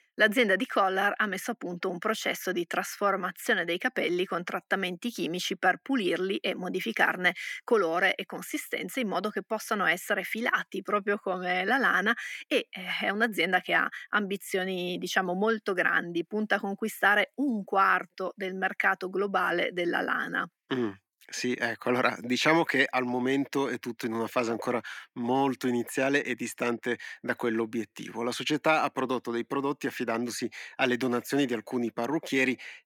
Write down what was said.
L'azienda di Collar ha messo a punto un processo di trasformazione dei capelli con trattamenti chimici per pulirli e modificarne colore e consistenza in modo che possano essere filati proprio come la lana e eh, è un'azienda che ha ambizioni diciamo molto grandi, punta a conquistare un quarto del mercato globale della lana. Mm. Sì, ecco, allora diciamo che al momento è tutto in una fase ancora molto iniziale e distante da quell'obiettivo. La società ha prodotto dei prodotti affidandosi alle donazioni di alcuni parrucchieri